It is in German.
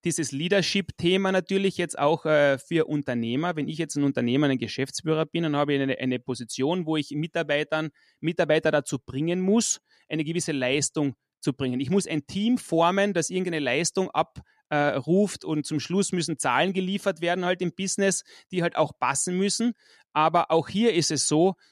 dieses Leadership-Thema natürlich jetzt auch äh, für Unternehmer. Wenn ich jetzt ein Unternehmer, ein Geschäftsführer bin und habe eine, eine Position, wo ich Mitarbeitern, Mitarbeiter dazu bringen muss, eine gewisse Leistung zu bringen. Ich muss ein Team formen, das irgendeine Leistung ab... Ruft und zum Schluss müssen Zahlen geliefert werden, halt im Business, die halt auch passen müssen. Aber auch hier ist es so,